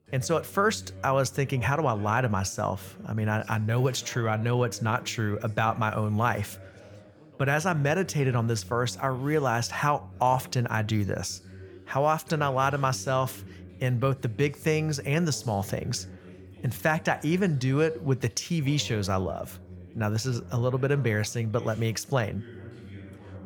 And so at first, I was thinking, How do I lie to myself? I mean, I I know what's true, I know what's not true about my own life. But as I meditated on this verse, I realized how often I do this, how often I lie to myself. In both the big things and the small things. In fact, I even do it with the TV shows I love. Now, this is a little bit embarrassing, but let me explain.